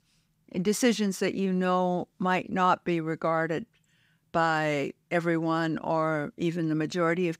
decisions that you know might not be regarded by everyone or even the majority of